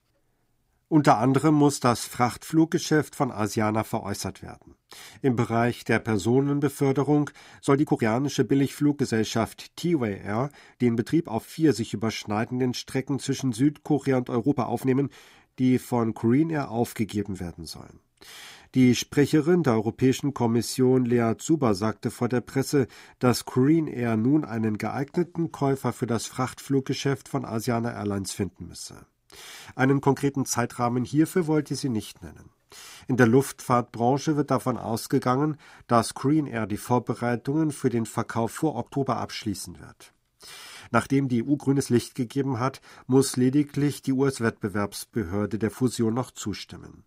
Unter anderem muss das Frachtfluggeschäft von Asiana veräußert werden. Im Bereich der Personenbeförderung soll die koreanische Billigfluggesellschaft T-Way Air den Betrieb auf vier sich überschneidenden Strecken zwischen Südkorea und Europa aufnehmen, die von Korean Air aufgegeben werden sollen. Die Sprecherin der Europäischen Kommission, Lea Zuber, sagte vor der Presse, dass Korean Air nun einen geeigneten Käufer für das Frachtfluggeschäft von Asiana Airlines finden müsse. Einen konkreten Zeitrahmen hierfür wollte Sie nicht nennen. In der Luftfahrtbranche wird davon ausgegangen, dass Green Air die Vorbereitungen für den Verkauf vor Oktober abschließen wird. Nachdem die EU grünes Licht gegeben hat, muss lediglich die US-Wettbewerbsbehörde der Fusion noch zustimmen.